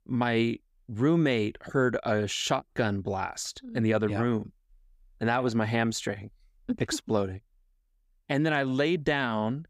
my roommate heard a shotgun blast in the other yeah. room. And that was my hamstring exploding. and then I laid down